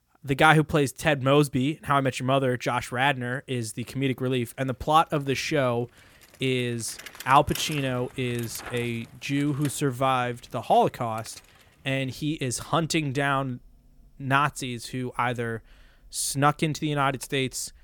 The guy who plays Ted Mosby, how I Met your mother, Josh Radner, is the comedic relief. And the plot of the show is Al Pacino is a Jew who survived the Holocaust and he is hunting down Nazis who either snuck into the United States